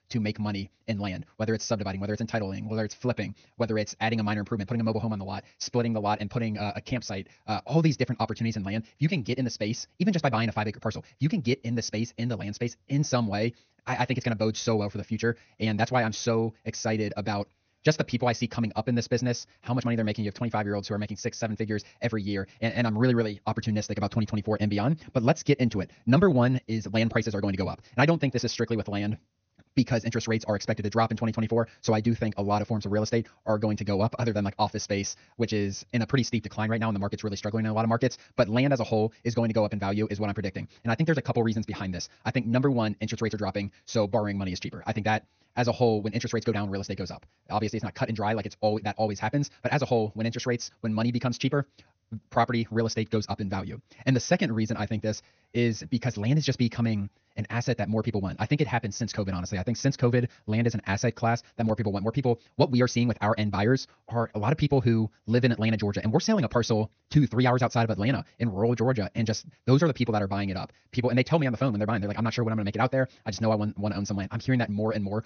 to make money in land whether it's subdividing whether it's entitling whether it's flipping whether it's adding a minor improvement putting a mobile home on the lot splitting the lot and putting uh, a campsite uh, all these different opportunities in land if you can get in the space even just by buying a five acre parcel, if you can get in the space, in the land space in some way, I, I think it's gonna bode so well for the future. And that's why I'm so excited about just the people I see coming up in this business, how much money they're making. You have 25 year olds who are making six, seven figures every year. And, and I'm really, really opportunistic about 2024 and beyond, but let's get into it. Number one is land prices are going to go up. And I don't think this is strictly with land because interest rates are expected to drop in 2024. So I do think a lot of forms of real estate are going to go up, other than like office space which is in a pretty steep decline right now and the market's really struggling in a lot of markets but land as a whole is going to go up in value is what i'm predicting. And i think there's a couple reasons behind this. I think number 1 interest rates are dropping so borrowing money is cheaper. I think that as a whole when interest rates go down real estate goes up. Obviously it's not cut and dry like it's always that always happens, but as a whole when interest rates when money becomes cheaper Property real estate goes up in value, and the second reason I think this is because land is just becoming an asset that more people want. I think it happened since COVID, honestly. I think since COVID, land is an asset class that more people want. More people, what we are seeing with our end buyers, are a lot of people who live in Atlanta, Georgia, and we're selling a parcel. Two, three hours outside of Atlanta in rural Georgia, and just those are the people that are buying it up. People, and they tell me on the phone when they're buying, they're like, "I'm not sure when I'm going to make it out there. I just know I want want to own some land." I'm hearing that more and more